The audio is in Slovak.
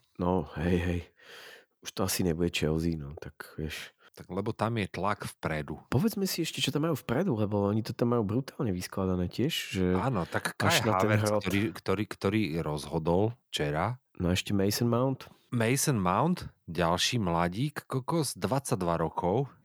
No hej, hej, už to asi nebude Chelsea, no tak vieš. Tak, lebo tam je tlak vpredu. Povedzme si ešte, čo tam majú vpredu, lebo oni to tam majú brutálne vyskladané tiež. Že... Áno, tak kaj ten HV, hrát... ktorý, ktorý, ktorý rozhodol včera. No a ešte Mason Mount. Mason Mount, ďalší mladík, kokos, 22 rokov